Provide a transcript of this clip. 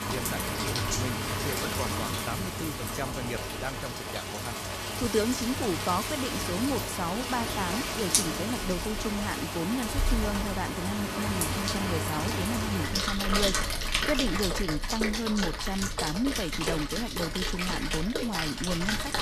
Riêng tại thành phố Hồ Chí Minh, hiện vẫn còn khoảng 84% doanh nghiệp đang trong tình trạng khó khăn. Thủ tướng Chính phủ có quyết định số 1638 điều chỉnh kế hoạch đầu tư trung hạn vốn ngân sách trung ương giai đoạn từ năm 2016 đến năm 2020, quyết định điều chỉnh tăng hơn 187 tỷ đồng kế hoạch đầu tư trung hạn vốn nước ngoài nguồn ngân sách